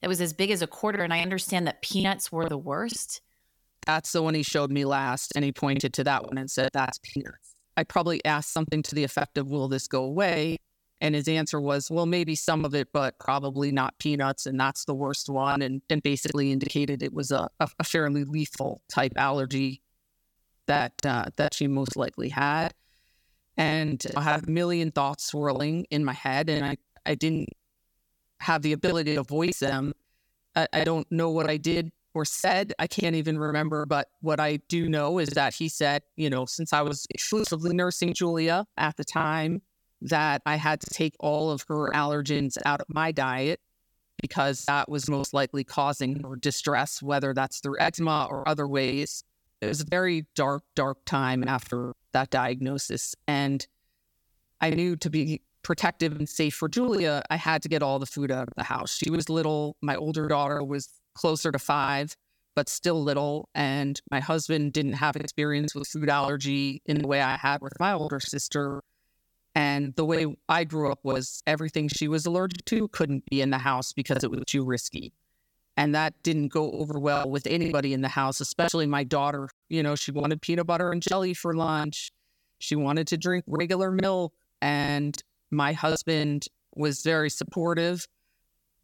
was as big as a quarter. And I understand that peanuts were the worst. That's the one he showed me last. And he pointed to that one and said, That's peanuts. I probably asked something to the effect of, Will this go away? And his answer was, Well, maybe some of it, but probably not peanuts. And that's the worst one. And, and basically indicated it was a, a fairly lethal type allergy that, uh, that she most likely had. And I had a million thoughts swirling in my head, and I, I didn't have the ability to voice them. I, I don't know what I did or said. I can't even remember. But what I do know is that he said, you know, since I was exclusively nursing Julia at the time, that I had to take all of her allergens out of my diet because that was most likely causing her distress, whether that's through eczema or other ways. It was a very dark, dark time after that diagnosis and i knew to be protective and safe for julia i had to get all the food out of the house she was little my older daughter was closer to 5 but still little and my husband didn't have experience with food allergy in the way i had with my older sister and the way i grew up was everything she was allergic to couldn't be in the house because it was too risky and that didn't go over well with anybody in the house, especially my daughter. You know, she wanted peanut butter and jelly for lunch. She wanted to drink regular milk. And my husband was very supportive.